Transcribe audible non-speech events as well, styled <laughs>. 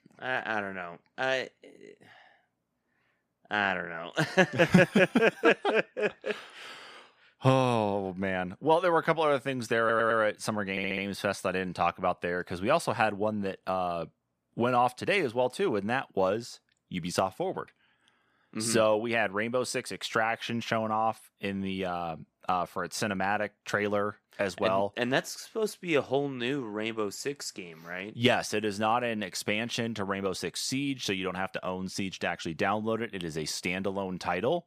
I, I don't know. I, I don't know.) <laughs> <laughs> oh man. Well, there were a couple other things there at Summer Games Fest that I didn't talk about there, because we also had one that uh, went off today as well too, and that was Ubisoft Forward. Mm-hmm. So we had Rainbow Six Extraction showing off in the uh, uh, for its cinematic trailer as well, and, and that's supposed to be a whole new Rainbow Six game, right? Yes, it is not an expansion to Rainbow Six Siege, so you don't have to own Siege to actually download it. It is a standalone title.